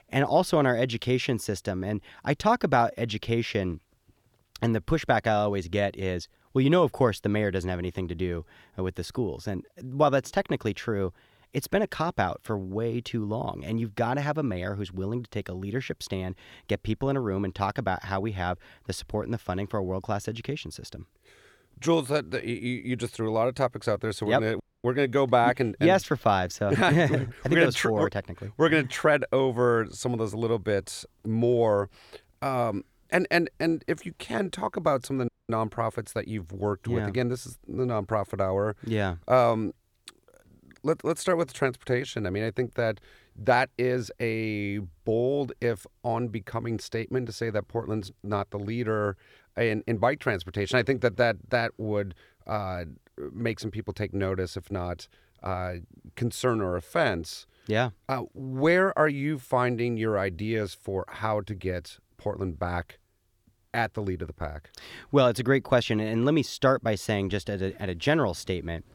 and also on our education system. And I talk about education, and the pushback I always get is. Well, you know, of course, the mayor doesn't have anything to do with the schools. And while that's technically true, it's been a cop out for way too long. And you've got to have a mayor who's willing to take a leadership stand, get people in a room and talk about how we have the support and the funding for a world-class education system. Jules, that, that you, you just threw a lot of topics out there so we're yep. going to go back and, and Yes for 5, so I think that was tre- four we're, technically. We're going to tread over some of those a little bits more um, and, and and if you can, talk about some of the nonprofits that you've worked with. Yeah. Again, this is the nonprofit hour. Yeah. Um, let, let's start with transportation. I mean, I think that that is a bold, if unbecoming statement to say that Portland's not the leader in, in bike transportation. I think that that, that would uh, make some people take notice, if not uh, concern or offense. Yeah. Uh, where are you finding your ideas for how to get Portland back? at the lead of the pack well it's a great question and let me start by saying just at as a, as a general statement